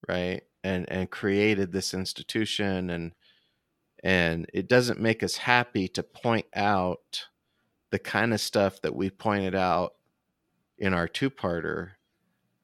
Right and and created this institution and and it doesn't make us happy to point out the kind of stuff that we pointed out in our two parter.